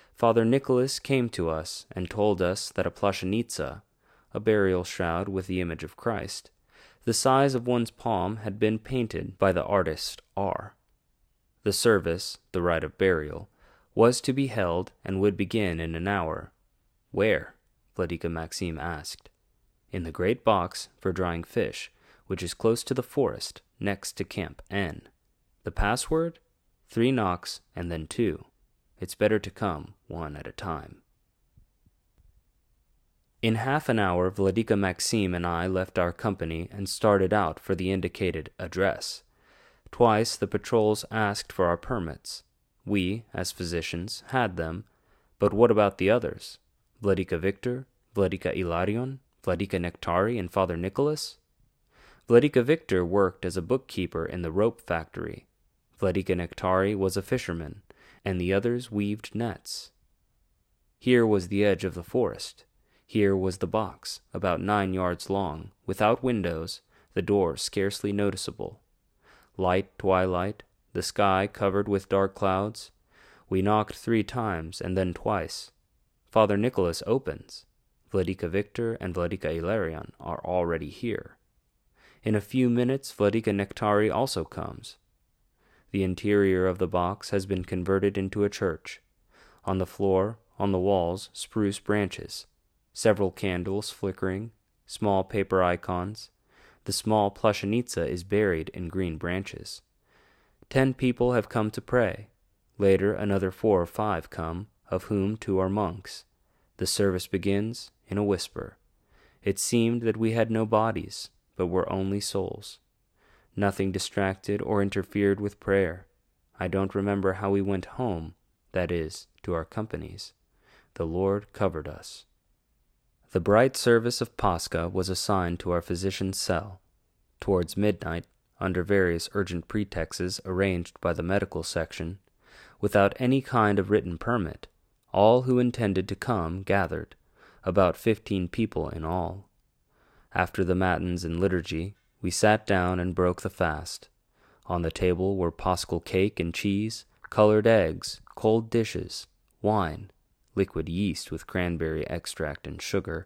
Father Nicholas came to us and told us that a Plashenitsa a burial shroud with the image of christ the size of one's palm had been painted by the artist r the service the rite of burial was to be held and would begin in an hour where vladika maxim asked in the great box for drying fish which is close to the forest next to camp n the password three knocks and then two it's better to come one at a time in half an hour vladika maxim and i left our company and started out for the indicated address twice the patrols asked for our permits we as physicians had them but what about the others vladika victor vladika ilarion vladika nectari and father nicholas vladika victor worked as a bookkeeper in the rope factory vladika nectari was a fisherman and the others weaved nets here was the edge of the forest here was the box, about nine yards long, without windows, the door scarcely noticeable. Light twilight, the sky covered with dark clouds. We knocked three times and then twice. Father Nicholas opens. Vladika Victor and Vladika Ilarion are already here. In a few minutes Vladika Nectari also comes. The interior of the box has been converted into a church. On the floor, on the walls, spruce branches several candles flickering small paper icons the small plashitza is buried in green branches ten people have come to pray later another four or five come of whom two are monks. the service begins in a whisper it seemed that we had no bodies but were only souls nothing distracted or interfered with prayer i don't remember how we went home that is to our companies the lord covered us. The bright service of Pascha was assigned to our physician's cell. Towards midnight, under various urgent pretexts arranged by the medical section, without any kind of written permit, all who intended to come gathered, about fifteen people in all. After the matins and liturgy, we sat down and broke the fast. On the table were Paschal cake and cheese, coloured eggs, cold dishes, wine. Liquid yeast with cranberry extract and sugar.